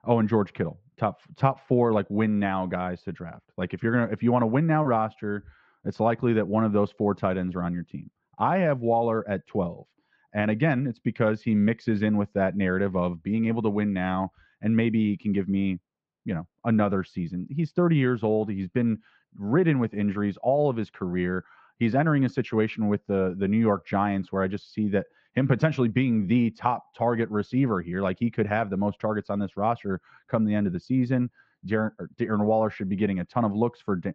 Oh, and George Kittle, top top four like win now guys to draft. Like if you're gonna, if you want a win now roster, it's likely that one of those four tight ends are on your team. I have Waller at 12. And again, it's because he mixes in with that narrative of being able to win now and maybe he can give me you know another season he's 30 years old he's been ridden with injuries all of his career he's entering a situation with the the New York Giants where i just see that him potentially being the top target receiver here like he could have the most targets on this roster come the end of the season Darren, or Darren Waller should be getting a ton of looks for,